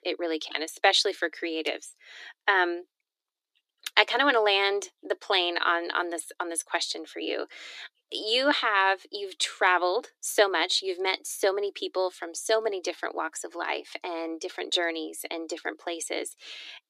it really can especially for creatives um i kind of want to land the plane on on this on this question for you you have you've traveled so much, you've met so many people from so many different walks of life and different journeys and different places.